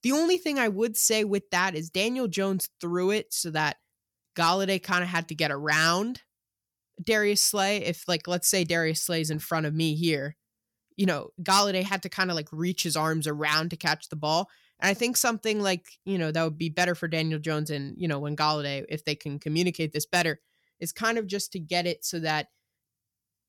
the only thing i would say with that is daniel jones threw it so that galladay kind of had to get around darius slay if like let's say darius slay's in front of me here you know galladay had to kind of like reach his arms around to catch the ball and I think something like, you know, that would be better for Daniel Jones and, you know, when Galladay, if they can communicate this better, is kind of just to get it so that